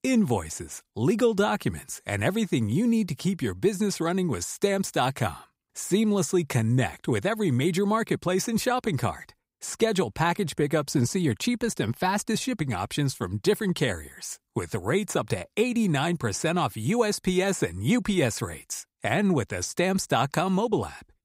invoices, legal documents, and everything you need to keep your business running with Stamps.com. Seamlessly connect with every major marketplace and shopping cart. Schedule package pickups and see your cheapest and fastest shipping options from different carriers. With rates up to 89% off USPS and UPS rates. And with the Stamps.com mobile app,